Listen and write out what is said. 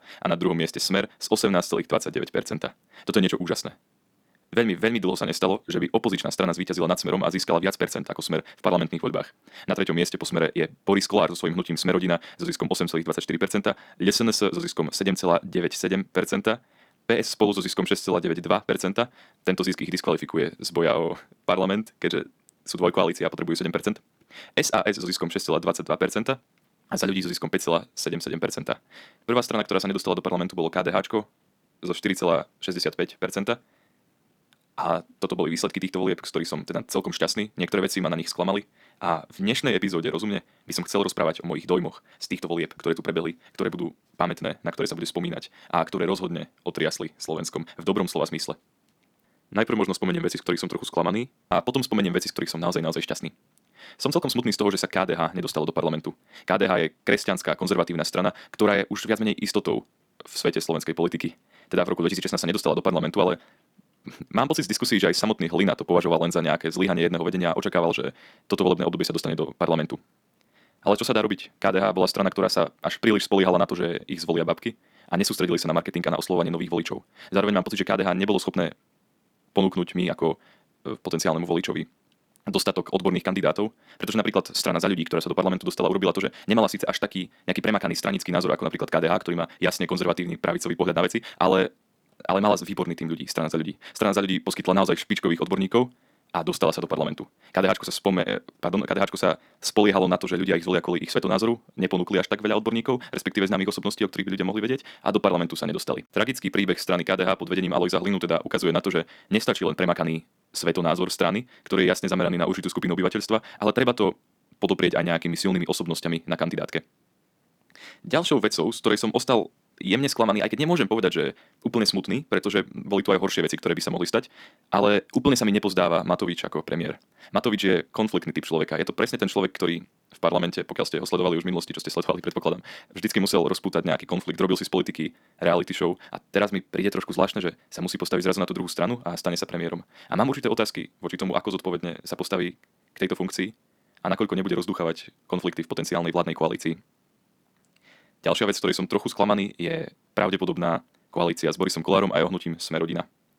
a na druhom mieste Smer s 18,29%. Toto je niečo úžasné. Veľmi, veľmi dlho sa nestalo, že by opozičná strana zvíťazila nad Smerom a získala viac percent ako Smer v parlamentných voľbách. Na treťom mieste po Smere je Boris Kolár so svojím hnutím Smerodina so ziskom 8,24%, Lesenes so ziskom 7,97%, PS spolu so ziskom 6,92% tento zisk ich diskvalifikuje z boja o parlament keďže sú dvojkoalície a potrebujú 7% SAS so ziskom 6,22% a za ľudí so ziskom 5,77% prvá strana ktorá sa nedostala do parlamentu bolo KDH zo so 4,65% a toto boli výsledky týchto volieb, z ktorých som teda celkom šťastný. Niektoré veci ma na nich sklamali. A v dnešnej epizóde rozumne by som chcel rozprávať o mojich dojmoch z týchto volieb, ktoré tu prebehli, ktoré budú pamätné, na ktoré sa bude spomínať a ktoré rozhodne otriasli Slovenskom v dobrom slova zmysle. Najprv možno spomeniem veci, z ktorých som trochu sklamaný a potom spomeniem veci, z ktorých som naozaj, naozaj šťastný. Som celkom smutný z toho, že sa KDH nedostalo do parlamentu. KDH je kresťanská konzervatívna strana, ktorá je už viac menej istotou v svete slovenskej politiky. Teda v roku 2016 sa nedostala do parlamentu, ale mám pocit z diskusí, že aj samotný Hlina to považoval len za nejaké zlíhanie jedného vedenia a očakával, že toto volebné obdobie sa dostane do parlamentu. Ale čo sa dá robiť? KDH bola strana, ktorá sa až príliš spoliehala na to, že ich zvolia babky a nesústredili sa na marketing a na oslovovanie nových voličov. Zároveň mám pocit, že KDH nebolo schopné ponúknuť mi ako potenciálnemu voličovi dostatok odborných kandidátov, pretože napríklad strana za ľudí, ktorá sa do parlamentu dostala, urobila to, že nemala síce až taký nejaký premakaný stranický názor ako napríklad KDH, ktorý má jasne konzervatívny pravicový pohľad na veci, ale, ale mala výborný tým ľudí, strana za ľudí. Strana za ľudí poskytla naozaj špičkových odborníkov a dostala sa do parlamentu. KDH sa spome, pardon, KDHčko sa spoliehalo na to, že ľudia ich zvolia kvôli ich svetonázoru, neponúkli až tak veľa odborníkov, respektíve známych osobností, o ktorých by ľudia mohli vedieť, a do parlamentu sa nedostali. Tragický príbeh strany KDH pod vedením Alojza Hlinu teda ukazuje na to, že nestačí len premakaný svetonázor strany, ktorý je jasne zameraný na určitú skupinu obyvateľstva, ale treba to podoprieť aj nejakými silnými osobnosťami na kandidátke. Ďalšou vecou, z ktorej som ostal jemne sklamaný, aj keď nemôžem povedať, že úplne smutný, pretože boli tu aj horšie veci, ktoré by sa mohli stať, ale úplne sa mi nepozdáva Matovič ako premiér. Matovič je konfliktný typ človeka. Je to presne ten človek, ktorý v parlamente, pokiaľ ste ho sledovali už v minulosti, čo ste sledovali, predpokladám, vždycky musel rozpútať nejaký konflikt, robil si z politiky reality show a teraz mi príde trošku zvláštne, že sa musí postaviť zrazu na tú druhú stranu a stane sa premiérom. A mám určité otázky voči tomu, ako zodpovedne sa postaví k tejto funkcii a nakoľko nebude rozdúchavať konflikty v potenciálnej vládnej koalícii. Ďalšia vec, ktorej som trochu sklamaný, je pravdepodobná koalícia s Borisom Kolárom a je ohnutím Smerodina.